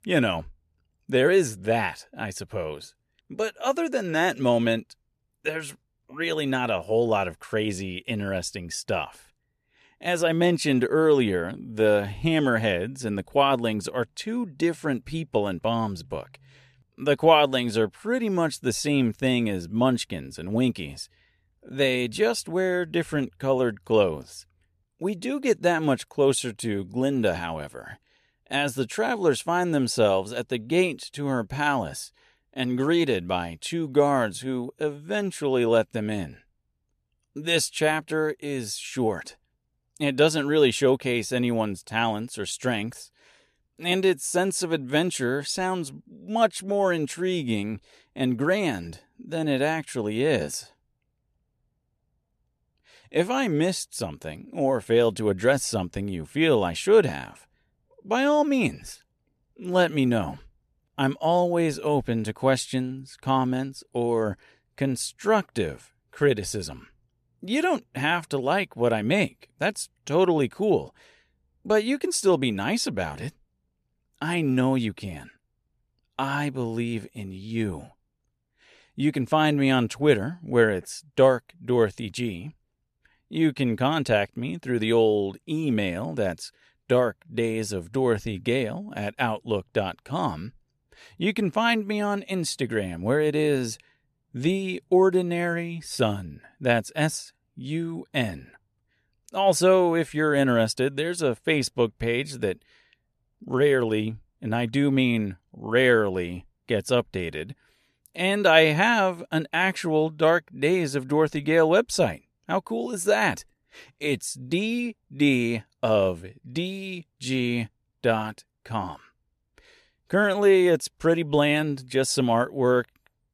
you know, there is that, I suppose. But other than that moment, there's. Really, not a whole lot of crazy, interesting stuff. As I mentioned earlier, the Hammerheads and the Quadlings are two different people in Baum's book. The Quadlings are pretty much the same thing as Munchkins and Winkies. They just wear different colored clothes. We do get that much closer to Glinda, however, as the travelers find themselves at the gate to her palace. And greeted by two guards who eventually let them in. This chapter is short. It doesn't really showcase anyone's talents or strengths, and its sense of adventure sounds much more intriguing and grand than it actually is. If I missed something or failed to address something you feel I should have, by all means, let me know. I'm always open to questions, comments, or constructive criticism. You don't have to like what I make, that's totally cool. But you can still be nice about it. I know you can. I believe in you. You can find me on Twitter where it's dark Dorothy G. You can contact me through the old email that's dark days of Dorothy at Outlook you can find me on Instagram, where it is, the ordinary sun. That's S U N. Also, if you're interested, there's a Facebook page that, rarely, and I do mean rarely, gets updated. And I have an actual Dark Days of Dorothy Gale website. How cool is that? It's D of D G dot com. Currently, it's pretty bland, just some artwork,